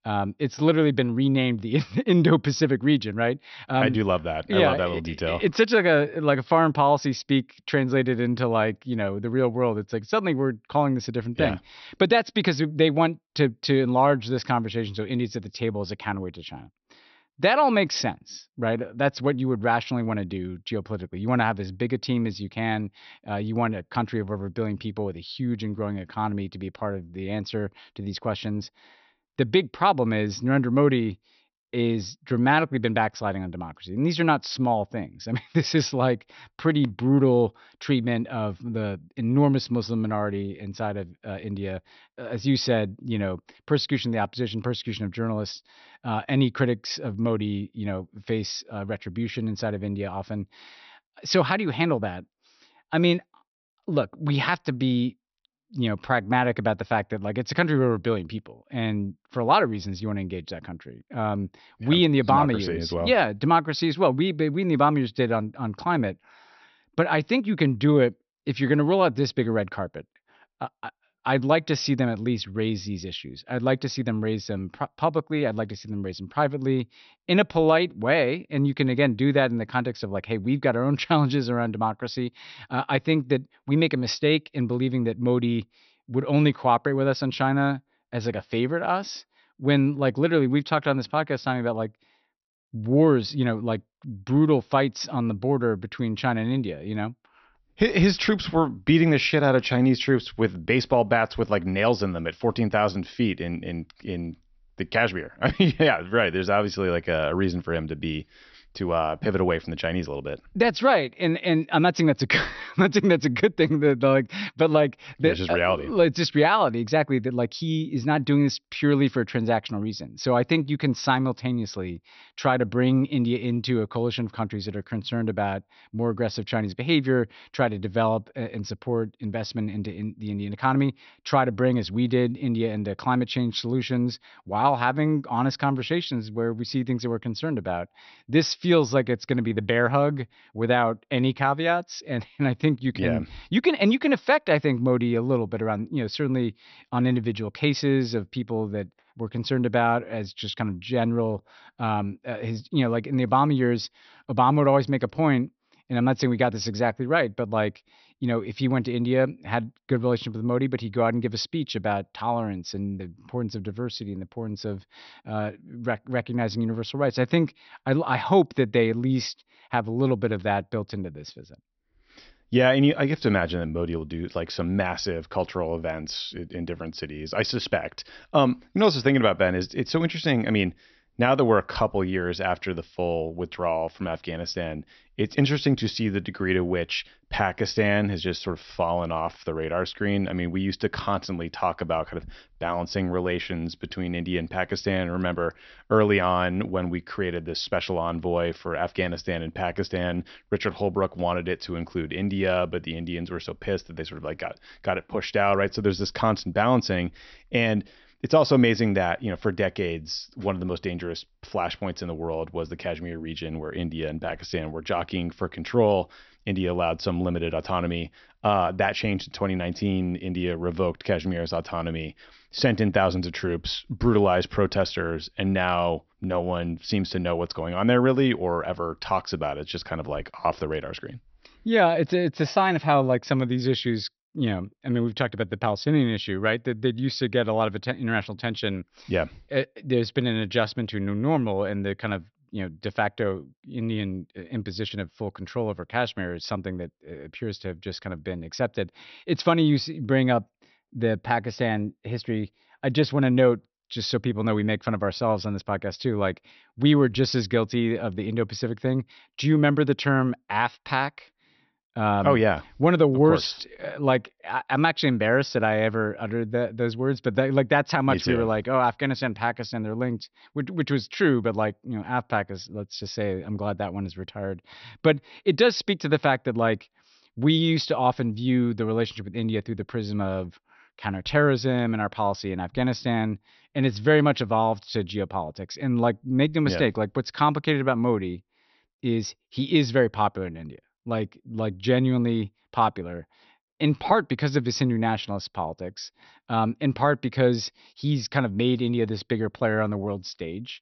Um, it's literally been renamed the Indo-Pacific region, right? Um, I do love that. Yeah, I love that little detail. It, it's such like a like a foreign policy speak translated into like you know the real world. It's like suddenly we're calling this a different thing, yeah. but that's because they want to to enlarge this conversation. So India's at the table as a counterweight to China. That all makes sense, right? That's what you would rationally want to do geopolitically. You want to have as big a team as you can. Uh, you want a country of over a billion people with a huge and growing economy to be part of the answer to these questions the big problem is narendra modi has dramatically been backsliding on democracy. and these are not small things. i mean, this is like pretty brutal treatment of the enormous muslim minority inside of uh, india. as you said, you know, persecution of the opposition, persecution of journalists, uh, any critics of modi, you know, face uh, retribution inside of india often. so how do you handle that? i mean, look, we have to be. You know, pragmatic about the fact that like it's a country where we're a billion people, and for a lot of reasons, you want to engage that country. Um, yeah, we in the Obama years, as well. yeah, democracy as well. We, we in the Obama years did on, on climate, but I think you can do it if you're going to roll out this bigger red carpet. Uh, I, I'd like to see them at least raise these issues. I'd like to see them raise them pu- publicly, I'd like to see them raise them privately in a polite way and you can again do that in the context of like hey we've got our own challenges around democracy. Uh, I think that we make a mistake in believing that Modi would only cooperate with us on China as like a favor to us when like literally we've talked on this podcast time about like wars, you know, like brutal fights on the border between China and India, you know. His troops were beating the shit out of Chinese troops with baseball bats with like nails in them at fourteen thousand feet in in in the Kashmir. I mean, yeah, right. There's obviously like a reason for him to be. To uh, pivot away from the Chinese a little bit. That's right, and and I'm not saying that's a good, I'm not saying that's a good thing. That, that like, but like, the, yeah, it's just reality. Uh, it's just reality, exactly. That like, he is not doing this purely for transactional reason. So I think you can simultaneously try to bring India into a coalition of countries that are concerned about more aggressive Chinese behavior. Try to develop and support investment into in the Indian economy. Try to bring, as we did, India into climate change solutions while having honest conversations where we see things that we're concerned about. This feels like it's going to be the bear hug without any caveats and, and I think you can yeah. you can and you can affect I think Modi a little bit around you know certainly on individual cases of people that we're concerned about as just kind of general um, uh, his, you know like in the Obama years, Obama would always make a point and i'm not saying we got this exactly right but like you know if he went to india had good relationship with modi but he'd go out and give a speech about tolerance and the importance of diversity and the importance of uh, rec- recognizing universal rights i think I, I hope that they at least have a little bit of that built into this visit yeah and you i have to imagine that modi will do like some massive cultural events in, in different cities i suspect um you know I was thinking about ben is it's so interesting i mean now that we're a couple years after the full withdrawal from Afghanistan, it's interesting to see the degree to which Pakistan has just sort of fallen off the radar screen. I mean, we used to constantly talk about kind of balancing relations between India and Pakistan, remember early on when we created this special envoy for Afghanistan and Pakistan, Richard Holbrooke wanted it to include India, but the Indians were so pissed that they sort of like got got it pushed out, right? So there's this constant balancing and it's also amazing that, you know, for decades, one of the most dangerous flashpoints in the world was the Kashmir region, where India and Pakistan were jockeying for control. India allowed some limited autonomy. Uh, that changed in 2019. India revoked Kashmir's autonomy, sent in thousands of troops, brutalized protesters, and now no one seems to know what's going on there, really, or ever talks about it. It's just kind of like off the radar screen. Yeah, it's, it's a sign of how, like, some of these issues... Yeah. You know, i mean we've talked about the palestinian issue right that, that used to get a lot of att- international attention yeah uh, there's been an adjustment to new normal and the kind of you know de facto indian imposition of full control over kashmir is something that appears to have just kind of been accepted it's funny you bring up the pakistan history i just want to note just so people know we make fun of ourselves on this podcast too like we were just as guilty of the indo-pacific thing do you remember the term afpak um, oh yeah one of the of worst uh, like I, i'm actually embarrassed that i ever uttered th- those words but th- like that's how much we were like oh afghanistan pakistan they're linked which, which was true but like you know afpak is let's just say i'm glad that one is retired but it does speak to the fact that like we used to often view the relationship with india through the prism of counterterrorism and our policy in afghanistan and it's very much evolved to geopolitics and like make no mistake yeah. like what's complicated about modi is he is very popular in india like, like genuinely popular, in part because of his Hindu nationalist politics, um, in part because he's kind of made India this bigger player on the world stage,